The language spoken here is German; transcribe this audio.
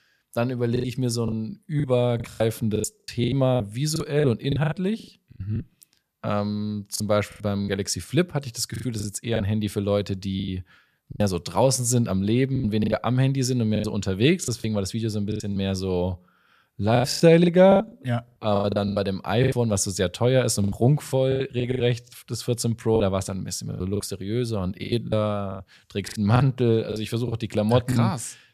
Dann überlege ich mir so ein übergreifendes Thema visuell und inhaltlich. Mhm. Ähm, zum Beispiel beim Galaxy Flip hatte ich das Gefühl, das ist jetzt eher ein Handy für Leute, die mehr so draußen sind am Leben und weniger am Handy sind und mehr so unterwegs. Deswegen war das Video so ein bisschen mehr so lifestyleiger. Ja. Aber dann bei dem iPhone, was so sehr teuer ist und prunkvoll regelrecht, das 14 Pro, da war es dann ein bisschen mehr so luxuriöser und edler. Trägst einen Mantel, also ich versuche auch die Klamotten. Ja, krass.